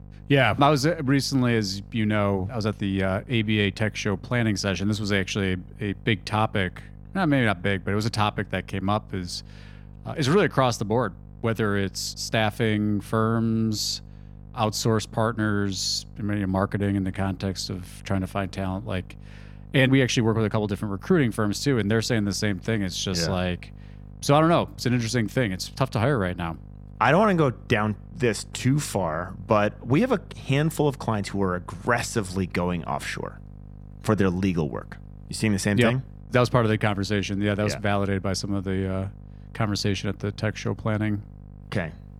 Yeah, I was recently, as you know, I was at the uh, ABA Tech Show planning session. This was actually a, a big topic. Well, maybe not big, but it was a topic that came up. Is is uh, really across the board. Whether it's staffing firms, outsource partners, maybe marketing in the context of trying to find talent, like, and we actually work with a couple of different recruiting firms too, and they're saying the same thing. It's just yeah. like, so I don't know, it's an interesting thing. It's tough to hire right now. I don't want to go down this too far, but we have a handful of clients who are aggressively going offshore for their legal work. You seeing the same yep. thing? That was part of the conversation. Yeah, that was yeah. validated by some of the uh, conversation at the tech show planning. Okay.